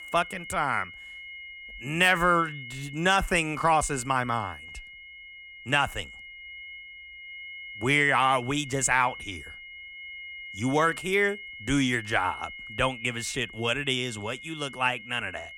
fucking time. Never, nothing crosses my mind. Nothing. We are we just out here. You work here, do your job. Don't give a shit what it is, what you look like, none of that,